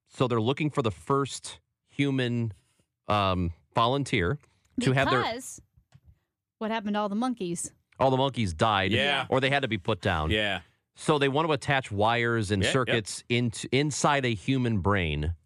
So they're looking for the first human um, volunteer because to have their. What happened to all the monkeys? All the monkeys died. Yeah, or they had to be put down. Yeah. So they want to attach wires and yeah, circuits yeah. Into, inside a human brain.